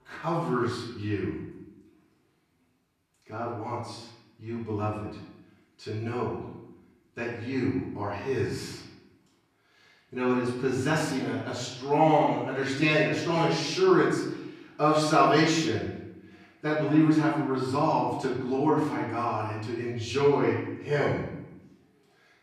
covers you. God wants you, beloved, to know that you are His. You know, it is possessing a, a strong understanding, a strong assurance of salvation that believers have a resolve to glorify God and to enjoy Him.